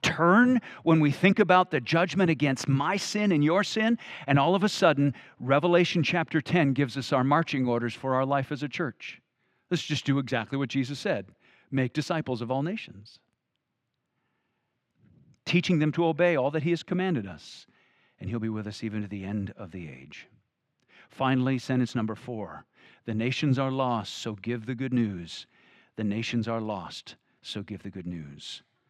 turn when we think about the judgment against my sin and your sin, and all of a sudden Revelation chapter 10 gives us our marching orders for our life as a church. Let's just do exactly what Jesus said. Make disciples of all nations. Teaching them to obey all that he has commanded us, and he'll be with us even to the end of the age. Finally, sentence number four The nations are lost, so give the good news. The nations are lost, so give the good news.